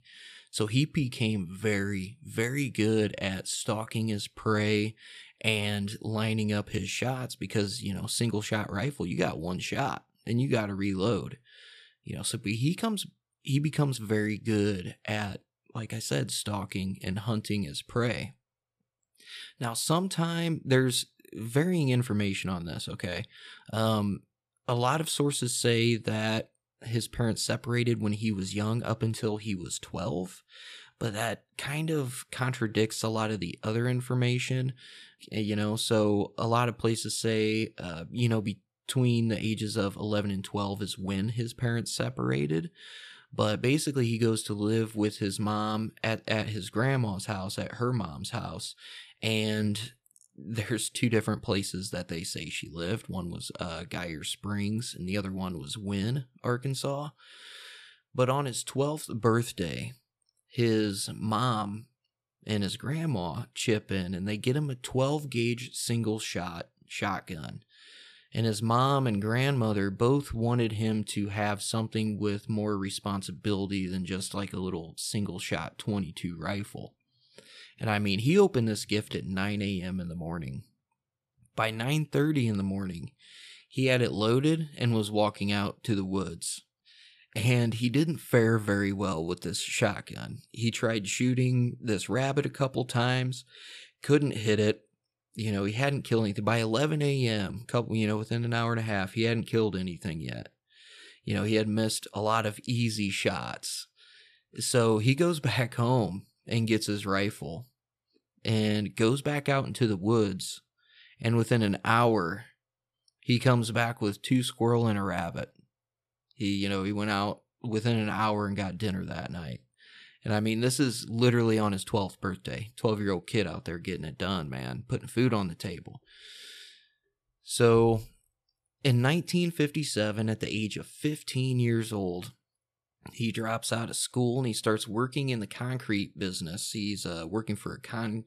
So he became very, very good at stalking his prey and lining up his shots because, you know, single shot rifle, you got one shot and you got to reload. You know, so he comes, he becomes very good at, like I said, stalking and hunting his prey. Now, sometime there's varying information on this. Okay. Um, a lot of sources say that his parents separated when he was young up until he was 12 but that kind of contradicts a lot of the other information you know so a lot of places say uh, you know between the ages of 11 and 12 is when his parents separated but basically he goes to live with his mom at at his grandma's house at her mom's house and there's two different places that they say she lived. One was uh Geyer Springs and the other one was Wynn, Arkansas. But on his twelfth birthday, his mom and his grandma chip in and they get him a twelve gauge single shot shotgun. and his mom and grandmother both wanted him to have something with more responsibility than just like a little single shot twenty two rifle and i mean he opened this gift at 9 a.m. in the morning by 9:30 in the morning he had it loaded and was walking out to the woods and he didn't fare very well with this shotgun he tried shooting this rabbit a couple times couldn't hit it you know he hadn't killed anything by 11 a.m. couple you know within an hour and a half he hadn't killed anything yet you know he had missed a lot of easy shots so he goes back home and gets his rifle and goes back out into the woods. And within an hour, he comes back with two squirrel and a rabbit. He, you know, he went out within an hour and got dinner that night. And I mean, this is literally on his 12th birthday, 12 year old kid out there getting it done, man, putting food on the table. So in 1957, at the age of 15 years old. He drops out of school and he starts working in the concrete business. He's uh, working for a con